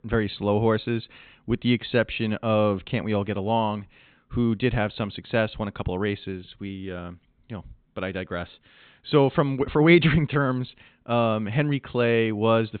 very slow horses, with the exception of Can't We All Get Along, who did have some success, won a couple of races. We, uh, you know. But I digress. So, from for wagering terms, um, Henry Clay was the